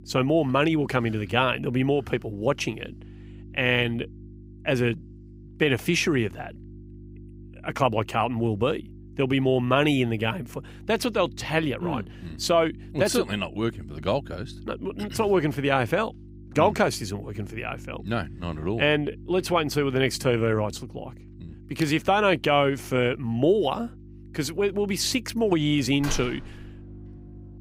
So more money will come into the game. There'll be more people watching it. and as a beneficiary of that, a club like Carlton will be. There'll be more money in the game for that's what they'll tell you, right. Mm-hmm. So well, that's certainly what, not working for the Gold Coast, no, it's not working for the AFL. Gold Coast I mean, isn't working for the AFL. No, not at all. And let's wait and see what the next TV rights look like, mm. because if they don't go for more, because we'll be six more years into,